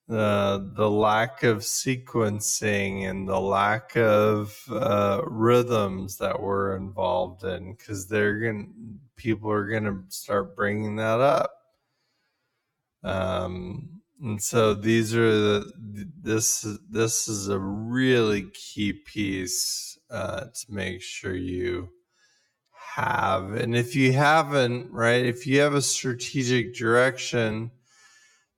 uh, the lack of sequencing and the lack of uh, rhythms that we're involved in because they're gonna people are gonna start bringing that up um and so these are the this this is a really key piece uh, to make sure you have and if you haven't right if you have a strategic direction